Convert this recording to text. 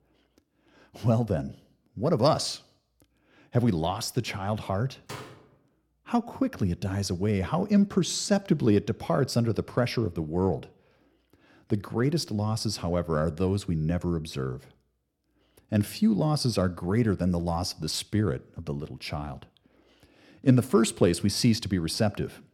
Well then, what of us? Have we lost the child heart? How quickly it dies away, how imperceptibly it departs under the pressure of the world. The greatest losses, however, are those we never observe, and few losses are greater than the loss of the spirit of the little child. In the first place, we cease to be receptive.